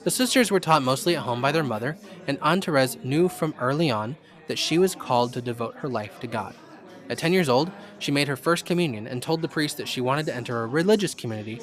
The sisters were taught mostly at home by their mother, and Anne Therese knew from early on that she was called to devote her life to God. At ten years old, she made her first communion and told the priest that she wanted to enter a religious community